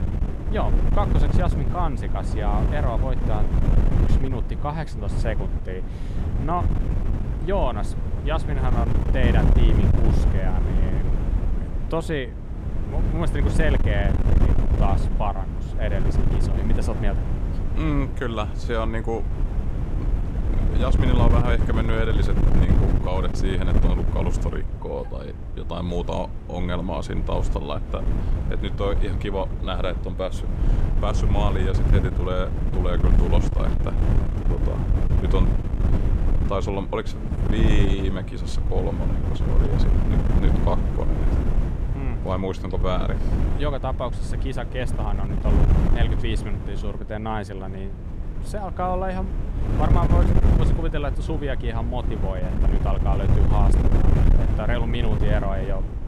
joo, kakkoseksi Jasmin Kansikas ja eroa voittaa 1 minuutti 18 sekuntia. No, Joonas, Jasminhan on teidän tiimin kuskea, niin tosi mun mielestä selkeä niin kun taas parannus edellisiin kisoihin. Mitä sä oot mieltä? Mm, kyllä, se on niin kuin... Jasminilla on vähän ehkä mennyt edelliset niin kun, kaudet siihen, että on ollut kalustorikkoa tai jotain muuta ongelmaa siinä taustalla, että, että, nyt on ihan kiva nähdä, että on päässyt, päässyt maaliin ja sitten heti tulee, tulee kyllä tulosta, että, että tota, nyt on taisi olla, oliko se viime kisassa kolmonen, kun se oli, ja sit nyt, nyt, kakkonen, et. Hmm. vai muistanko väärin. Joka tapauksessa kisa kestohan on nyt ollut 45 minuuttia suurpiteen naisilla, niin se alkaa olla ihan, varmaan voisi vois kuvitella, että Suviakin ihan motivoi, että nyt alkaa löytyä haastajaa, että reilu minuutiero ei ole